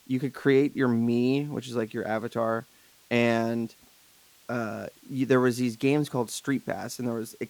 you could create your me which is like your avatar and uh, you, there was these games called street pass and there was